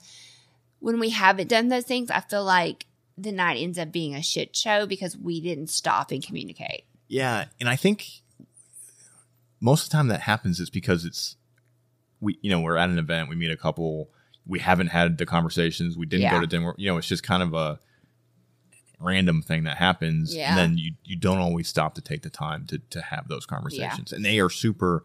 when we haven't done those things i feel like the night ends up being a shit show because we didn't stop and communicate. Yeah, and I think most of the time that happens is because it's we you know, we're at an event, we meet a couple, we haven't had the conversations, we didn't yeah. go to dinner, you know, it's just kind of a random thing that happens yeah. and then you you don't always stop to take the time to to have those conversations yeah. and they are super